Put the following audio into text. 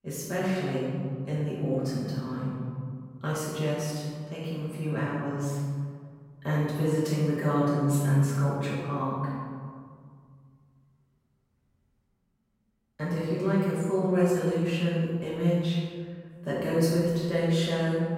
especially in the autumn time, I suggest taking a few hours and visiting the gardens and sculpture park. And if you'd like a full resolution image that goes with today's show,